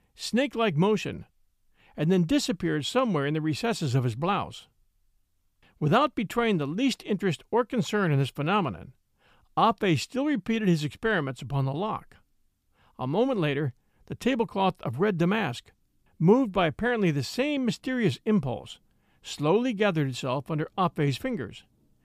Snake-like motion and then disappeared somewhere in the recesses of his blouse, without betraying the least interest or concern in this phenomenon. Ape still repeated his experiments upon the lock a moment later, the tablecloth of red damask, moved by apparently the same mysterious impulse, slowly gathered itself under Ape's fingers